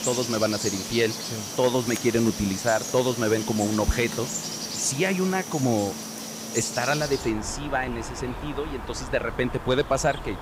todos me van a ser infiel, sí. todos me quieren utilizar, todos me ven como un objeto, y si sí hay una como estar a la defensiva en ese sentido y entonces de repente puede pasar que